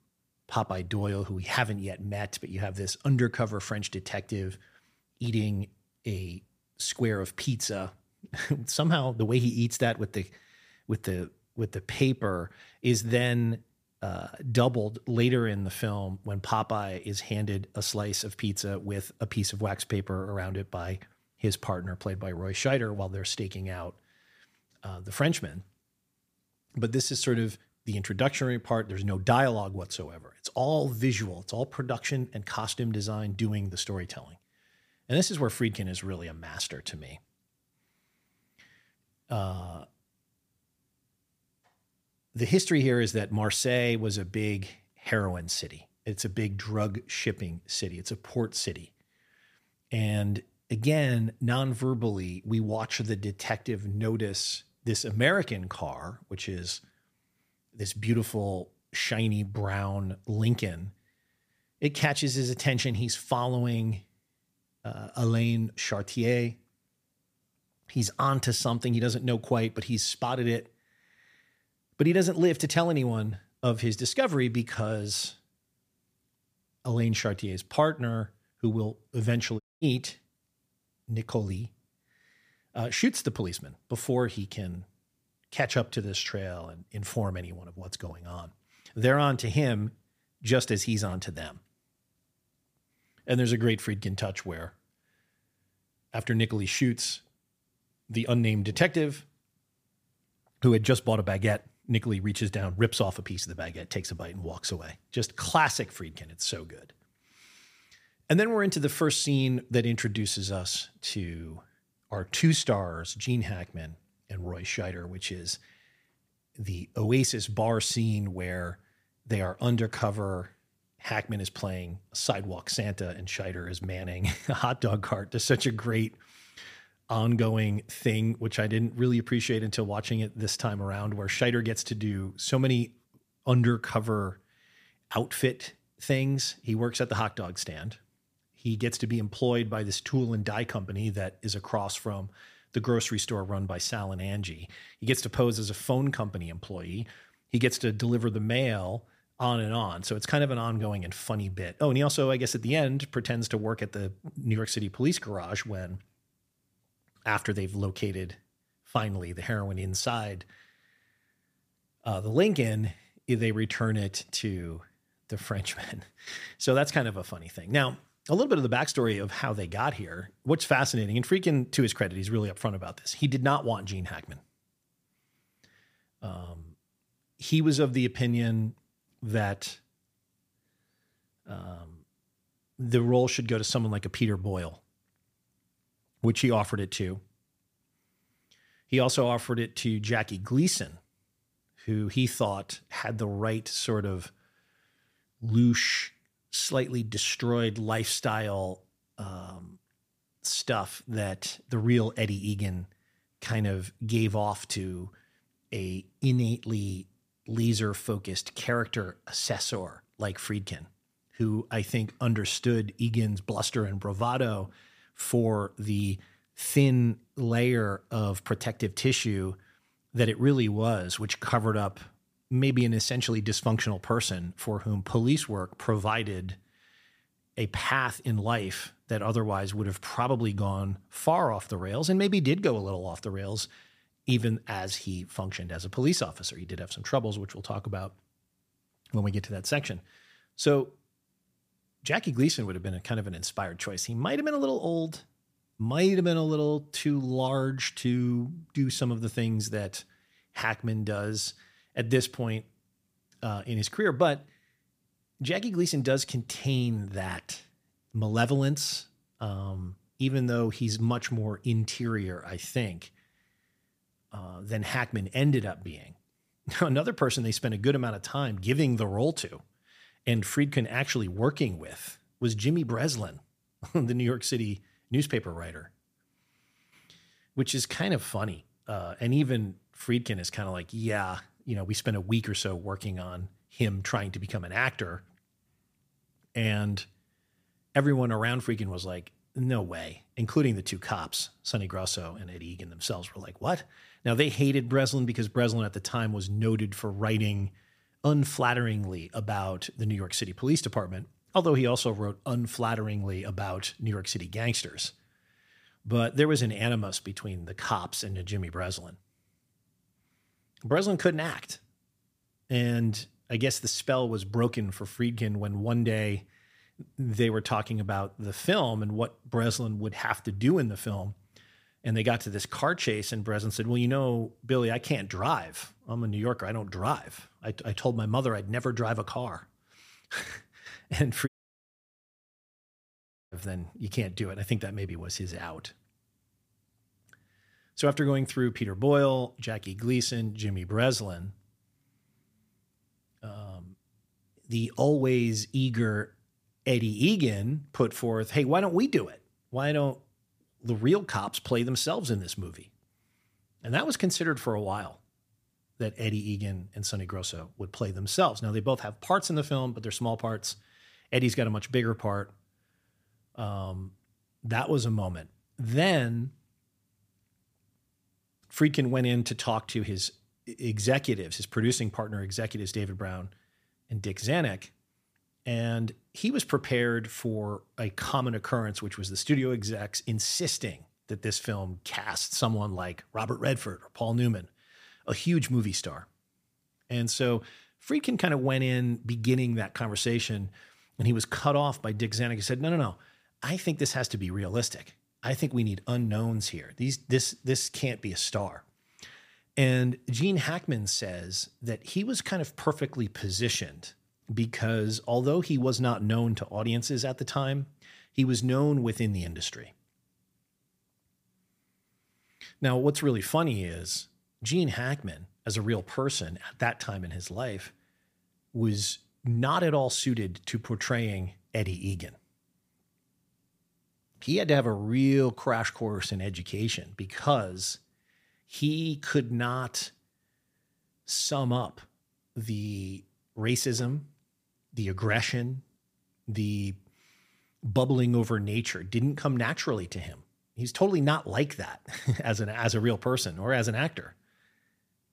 Popeye doyle who we haven't yet met but you have this undercover french detective eating a square of pizza somehow the way he eats that with the with the with the paper is then uh, doubled later in the film when Popeye is handed a slice of pizza with a piece of wax paper around it by his partner played by Roy Scheider while they're staking out uh, the Frenchman. But this is sort of the introductory part. There's no dialogue whatsoever. It's all visual. It's all production and costume design doing the storytelling. And this is where Friedkin is really a master to me. Uh, the history here is that Marseille was a big heroin city. It's a big drug shipping city. It's a port city. And again, non verbally, we watch the detective notice this American car, which is this beautiful, shiny brown Lincoln. It catches his attention. He's following uh, Alain Chartier. He's onto something he doesn't know quite, but he's spotted it. But he doesn't live to tell anyone of his discovery because Elaine Chartier's partner, who will eventually meet Nicole, uh, shoots the policeman before he can catch up to this trail and inform anyone of what's going on. They're on to him just as he's on to them. And there's a great Friedkin touch where, after Nicole shoots, the unnamed detective who had just bought a baguette. Nicoli reaches down, rips off a piece of the baguette, takes a bite, and walks away. Just classic Friedkin; it's so good. And then we're into the first scene that introduces us to our two stars, Gene Hackman and Roy Scheider, which is the Oasis Bar scene where they are undercover. Hackman is playing Sidewalk Santa, and Scheider is manning a hot dog cart to such a great ongoing thing which i didn't really appreciate until watching it this time around where Scheider gets to do so many undercover outfit things he works at the hot dog stand he gets to be employed by this tool and die company that is across from the grocery store run by Sal and Angie he gets to pose as a phone company employee he gets to deliver the mail on and on so it's kind of an ongoing and funny bit oh and he also i guess at the end pretends to work at the new york city police garage when after they've located finally the heroin inside uh, the Lincoln, they return it to the Frenchman. So that's kind of a funny thing. Now, a little bit of the backstory of how they got here. What's fascinating and freaking to his credit, he's really upfront about this. He did not want Gene Hackman. Um, he was of the opinion that um, the role should go to someone like a Peter Boyle which he offered it to he also offered it to jackie gleason who he thought had the right sort of louche slightly destroyed lifestyle um, stuff that the real eddie egan kind of gave off to a innately laser-focused character assessor like friedkin who i think understood egan's bluster and bravado for the thin layer of protective tissue that it really was, which covered up maybe an essentially dysfunctional person for whom police work provided a path in life that otherwise would have probably gone far off the rails and maybe did go a little off the rails, even as he functioned as a police officer. He did have some troubles, which we'll talk about when we get to that section. So jackie gleason would have been a kind of an inspired choice he might have been a little old might have been a little too large to do some of the things that hackman does at this point uh, in his career but jackie gleason does contain that malevolence um, even though he's much more interior i think uh, than hackman ended up being another person they spent a good amount of time giving the role to and Friedkin actually working with was Jimmy Breslin, the New York City newspaper writer, which is kind of funny. Uh, and even Friedkin is kind of like, yeah, you know, we spent a week or so working on him trying to become an actor. And everyone around Friedkin was like, no way, including the two cops, Sonny Grosso and Eddie Egan themselves, were like, what? Now they hated Breslin because Breslin at the time was noted for writing. Unflatteringly about the New York City Police Department, although he also wrote unflatteringly about New York City gangsters. But there was an animus between the cops and Jimmy Breslin. Breslin couldn't act. And I guess the spell was broken for Friedkin when one day they were talking about the film and what Breslin would have to do in the film. And they got to this car chase, and Breslin said, Well, you know, Billy, I can't drive. I'm a New Yorker. I don't drive. I, I told my mother I'd never drive a car. and Freegan drive, then you can't do it. And I think that maybe was his out. So after going through Peter Boyle, Jackie Gleason, Jimmy Breslin, um, the always eager Eddie Egan put forth, Hey, why don't we do it? Why don't the real cops play themselves in this movie. And that was considered for a while that Eddie Egan and Sonny Grosso would play themselves. Now they both have parts in the film, but they're small parts. Eddie's got a much bigger part. Um, that was a moment. Then Friedkin went in to talk to his executives, his producing partner executives, David Brown and Dick Zanek. And he was prepared for a common occurrence, which was the studio execs insisting that this film cast someone like Robert Redford or Paul Newman, a huge movie star. And so Friedkin kind of went in beginning that conversation, and he was cut off by Dick Zanuck. He said, No, no, no, I think this has to be realistic. I think we need unknowns here. These, this, this can't be a star. And Gene Hackman says that he was kind of perfectly positioned. Because although he was not known to audiences at the time, he was known within the industry. Now, what's really funny is Gene Hackman, as a real person at that time in his life, was not at all suited to portraying Eddie Egan. He had to have a real crash course in education because he could not sum up the racism the aggression the bubbling over nature didn't come naturally to him he's totally not like that as an as a real person or as an actor